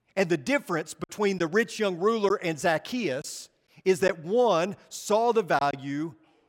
And the difference between the rich young ruler and Zacchaeus is that one saw the value